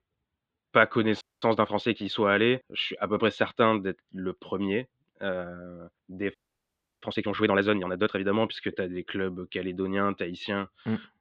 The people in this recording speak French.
pas connaissance d'un Français qui y soit allé. Je suis à peu près certain d'être le premier. Euh, des Français qui ont joué dans la zone, il y en a d'autres, évidemment, puisque tu as des clubs calédoniens, tahitiens mm.